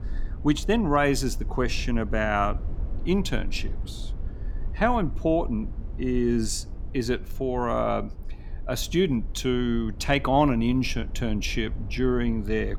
which then raises the question about internships. How important is, is it for a, a student to take on an internship during their